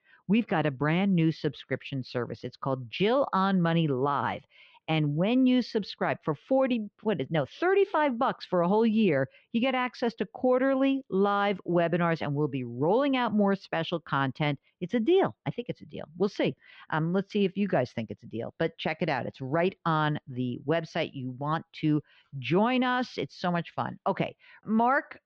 we've got a brand new subscription service. It's called Jill on Money Live and when you subscribe for 40 what is no 35 bucks for a whole year you get access to quarterly live webinars and we'll be rolling out more special content it's a deal i think it's a deal we'll see um, let's see if you guys think it's a deal but check it out it's right on the website you want to join us it's so much fun okay mark